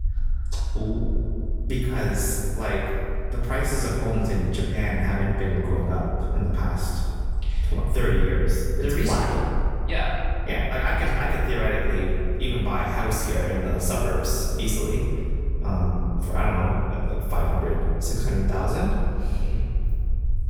ooh, because like the prices of homes in Japan haven't been going up in the past 20, thirty years. It's they're reasonable. Flat. Yeah. Yeah, like i could i could theoretically even buy a house here in the suburbs easily um, for i don't know like five hundred, six hundred thousand, 600,000 mm-hmm.